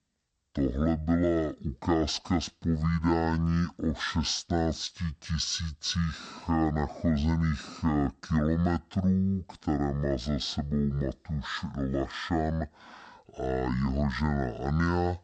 Tohle byla ukázka zpovídání o 16 tisících nachozených kilometrů, které má za sebou Matuš Lašan a jeho žena Anja.